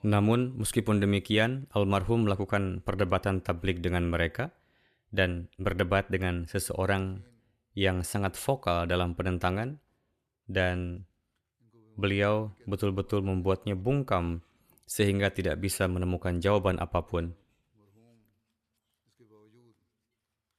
Namun, meskipun demikian, almarhum melakukan perdebatan tablik dengan mereka dan berdebat dengan seseorang yang sangat vokal dalam penentangan dan beliau betul-betul membuatnya bungkam sehingga tidak bisa menemukan jawaban apapun.